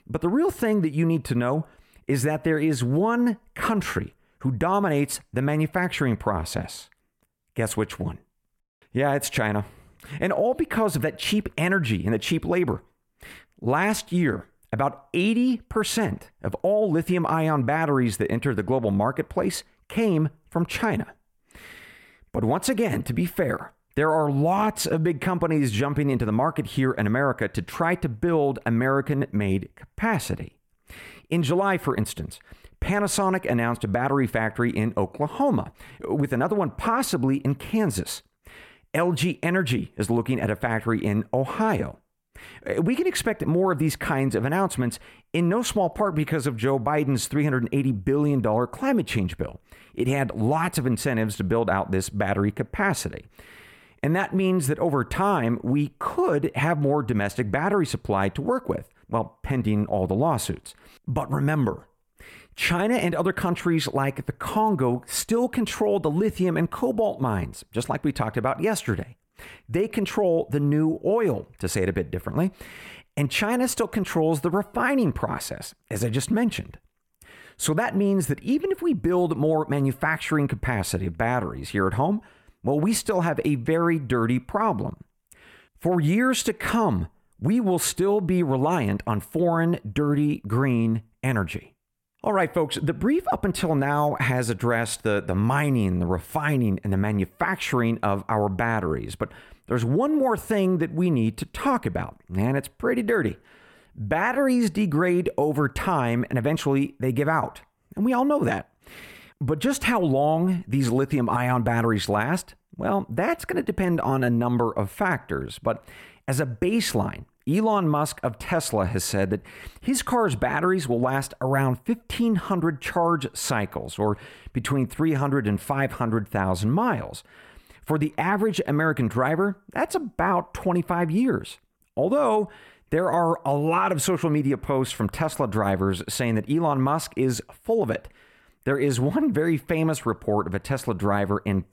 But the real thing that you need to know is that there is one country who dominates the manufacturing process. Guess which one? Yeah, it's China. And all because of that cheap energy and the cheap labor. Last year, about 80% of all lithium ion batteries that enter the global marketplace came from China. But once again, to be fair, there are lots of big companies jumping into the market here in America to try to build American made capacity. In July, for instance, Panasonic announced a battery factory in Oklahoma, with another one possibly in Kansas. LG Energy is looking at a factory in Ohio. We can expect more of these kinds of announcements in no small part because of Joe Biden's $380 billion climate change bill. It had lots of incentives to build out this battery capacity. And that means that over time, we could have more domestic battery supply to work with, while well, pending all the lawsuits. But remember, China and other countries like the Congo still control the lithium and cobalt mines, just like we talked about yesterday. They control the new oil, to say it a bit differently. And China still controls the refining process, as I just mentioned. So that means that even if we build more manufacturing capacity of batteries here at home, well, we still have a very dirty problem. For years to come, we will still be reliant on foreign, dirty, green energy. All right, folks, the brief up until now has addressed the, the mining, the refining, and the manufacturing of our batteries. But there's one more thing that we need to talk about, and it's pretty dirty. Batteries degrade over time and eventually they give out. And we all know that. But just how long these lithium ion batteries last, well, that's going to depend on a number of factors. But as a baseline, Elon Musk of Tesla has said that his cars batteries will last around 1500 charge cycles or between 300 and 500,000 miles. For the average American driver, that's about 25 years. Although there are a lot of social media posts from Tesla drivers saying that Elon Musk is full of it. There is one very famous report of a Tesla driver in